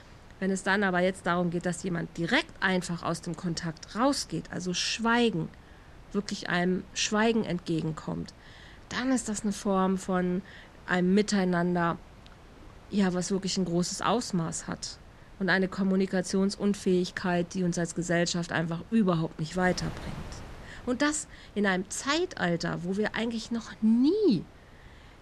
Wenn es dann aber jetzt darum geht, dass jemand direkt einfach aus dem Kontakt rausgeht, also schweigen wirklich einem Schweigen entgegenkommt, dann ist das eine Form von einem Miteinander, ja, was wirklich ein großes Ausmaß hat und eine Kommunikationsunfähigkeit, die uns als Gesellschaft einfach überhaupt nicht weiterbringt. Und das in einem Zeitalter, wo wir eigentlich noch nie